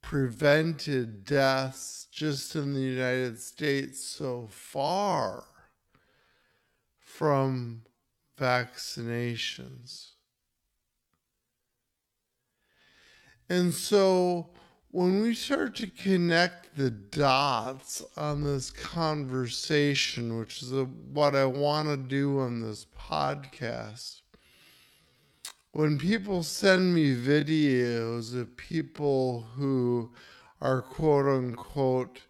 prevented deaths just in the United States so far from vaccinations and so when we start to connect the dots on this conversation which is what I want to do on this podcast when people send me videos of people who are quote unquote